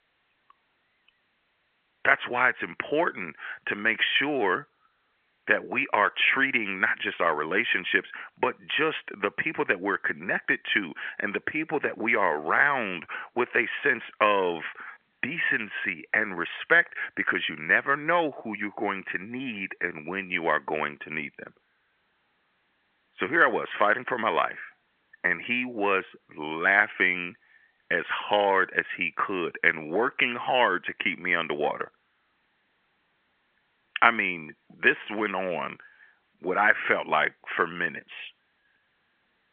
That's why it's important to make sure that we are treating not just our relationships, but just the people that we're connected to and the people that we are around with a sense of. Decency and respect because you never know who you're going to need and when you are going to need them. So here I was fighting for my life, and he was laughing as hard as he could and working hard to keep me underwater. I mean, this went on what I felt like for minutes.